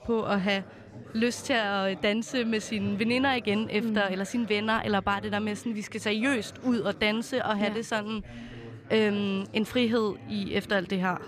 på at have lyst til at danse med sine veninder igen efter mm. eller sine venner eller bare det der med sådan, at vi skal seriøst ud og danse og have ja. det sådan øhm, en frihed i efter alt det her